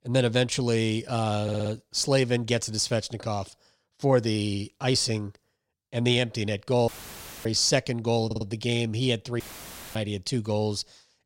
and then eventually uh, Slavin gets it to Svechnikov for the icing and the empty net goal Andre's second goal of the game he had three tonight he had two goals